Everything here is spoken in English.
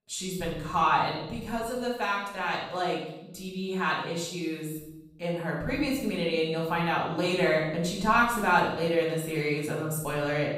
she's been caught and because of the fact that like DD Dee Dee had issues in her previous community and you'll find out later and she talks about it later in the series, I'm gonna spoiler it,